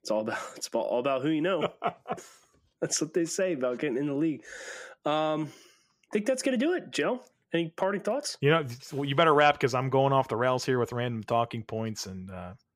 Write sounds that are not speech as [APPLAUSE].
It's all about it's all about who you know. [LAUGHS] that's what they say about getting in the league. Um, I think that's going to do it, Joe. Any parting thoughts? You know, you better wrap because I'm going off the rails here with random talking points and